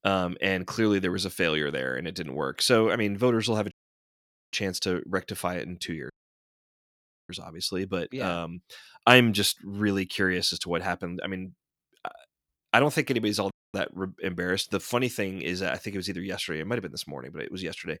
um and clearly there was a failure there and it didn't work so i mean voters will have a chance to rectify it in two years obviously but yeah. um i'm just really curious as to what happened i mean I don't think anybody's all that re- embarrassed. The funny thing is, that I think it was either yesterday, it might have been this morning, but it was yesterday.